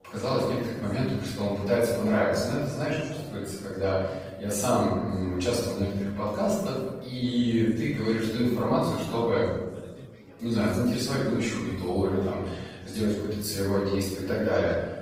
показалось в некоторых моментах, что он пытается понравиться. Но это, знаешь, чувствуется, когда я сам участвовал в некоторых подкастах, и ты говоришь ту информацию, чтобы, не знаю, заинтересовать будущую аудиторию, там, сделать какое-то целевое действие и так далее.